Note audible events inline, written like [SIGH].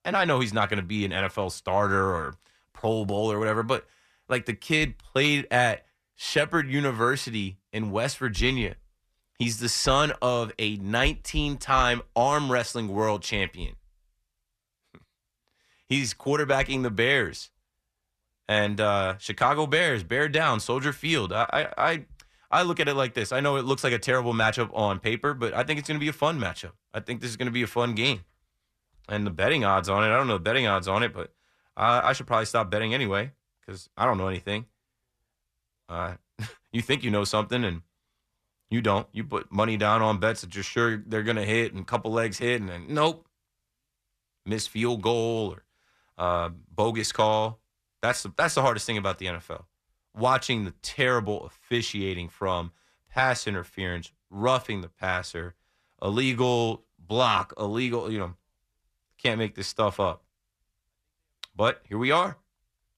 And I know he's not going to be an NFL starter or pro bowl or whatever, but like the kid played at Shepherd University in West Virginia. He's the son of a nineteen time arm wrestling world champion. He's quarterbacking the Bears, and uh, Chicago Bears bear down Soldier Field. I, I, I, look at it like this. I know it looks like a terrible matchup on paper, but I think it's going to be a fun matchup. I think this is going to be a fun game, and the betting odds on it. I don't know the betting odds on it, but I, I should probably stop betting anyway because I don't know anything. Uh, [LAUGHS] you think you know something, and you don't. You put money down on bets that you're sure they're going to hit, and a couple legs hit, and then nope, miss field goal or. Uh, bogus call that's the, that's the hardest thing about the NFL watching the terrible officiating from pass interference roughing the passer illegal block illegal you know can't make this stuff up but here we are